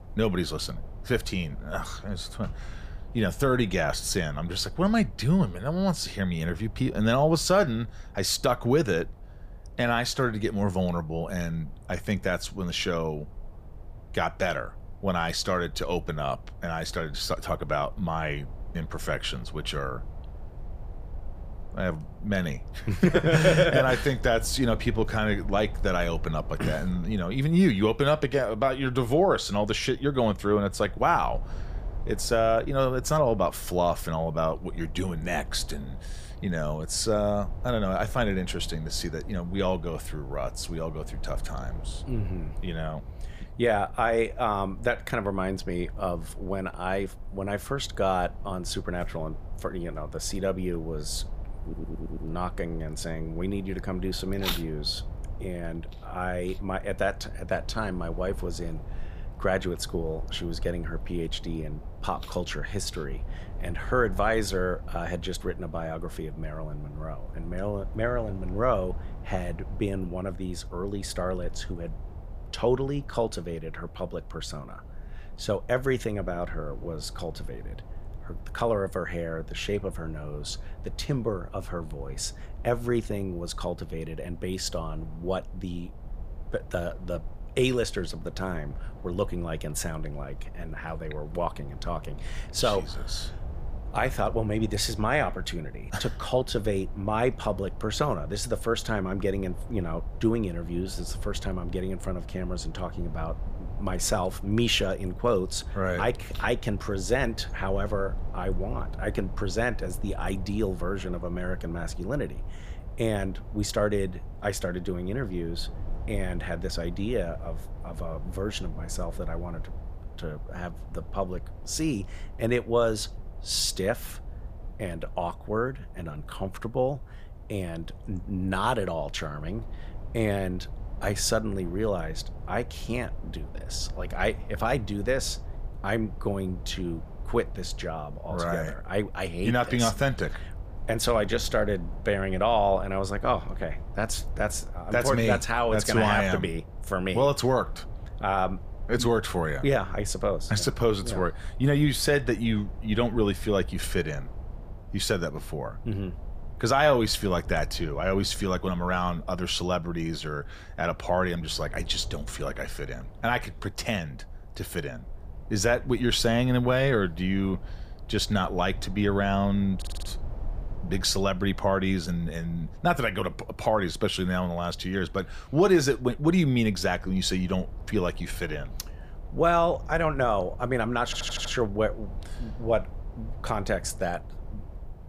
nobody's listening 15 ugh, 20, you know 30 guests in i'm just like what am i doing and no one wants to hear me interview people and then all of a sudden i stuck with it and i started to get more vulnerable and i think that's when the show got better when i started to open up and i started to talk about my imperfections which are i have many and i think that's you know people kind of like that i open up like that and you know even you you open up again about your divorce and all the shit you're going through and it's like wow it's uh you know it's not all about fluff and all about what you're doing next and you know, it's uh, I don't know. I find it interesting to see that, you know, we all go through ruts. We all go through tough times, mm-hmm. you know. Yeah, I um, that kind of reminds me of when I when I first got on Supernatural and, for, you know, the CW was knocking and saying, we need you to come do some interviews. And I my at that at that time, my wife was in graduate school she was getting her phd in pop culture history and her advisor uh, had just written a biography of marilyn monroe and marilyn monroe had been one of these early starlets who had totally cultivated her public persona so everything about her was cultivated her the color of her hair the shape of her nose the timber of her voice everything was cultivated and based on what the the the a listers of the time were looking like and sounding like, and how they were walking and talking. So Jesus. I thought, well, maybe this is my opportunity to cultivate my public persona. This is the first time I'm getting in, you know, doing interviews. This is the first time I'm getting in front of cameras and talking about myself, Misha in quotes. Right. I, I can present however I want, I can present as the ideal version of American masculinity. And we started, I started doing interviews and had this idea of, of a version of myself that I wanted to to have the public see. And it was stiff and awkward and uncomfortable and not at all charming. And I suddenly realized I can't do this. Like I if I do this, I'm going to quit this job altogether. Right. I, I hate You're not this. being authentic and so i just started bearing it all and i was like oh okay that's that's that's, that's how it's going to have am. to be for me well it's worked um, it's worked for you yeah i suppose i yeah. suppose it's yeah. worked you know you said that you you don't really feel like you fit in you said that before because mm-hmm. i always feel like that too i always feel like when i'm around other celebrities or at a party i'm just like i just don't feel like i fit in and i could pretend to fit in is that what you're saying in a way or do you just not like to be around big celebrity parties and, and not that I go to a party, especially now in the last two years, but what is it? What do you mean exactly when you say you don't feel like you fit in? Well, I don't know. I mean, I'm not sure what, what context that